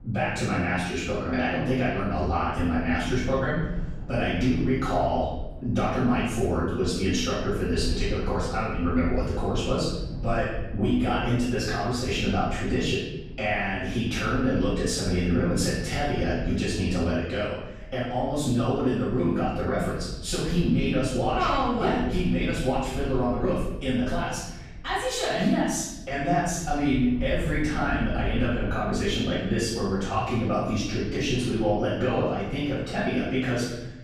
back to my master's program, and I don't think I learned a lot in my master's program, but I do recall Dr. Mike Ford was the instructor for this particular course. I don't even remember what the course was, but we got into this conversation about tradition, and he turned and looked at somebody in the room and said, "Tevia, you just need to let it go." And almost no one in the room got the reference, so he made us watch. Oh, what? yeah, he made us watch Fiddler on the Roof in the class, as he should. Yes. And that's, I mean, every time I end up in a conversation like this, where we're talking about these traditions we won't let go of, I think of Tevia because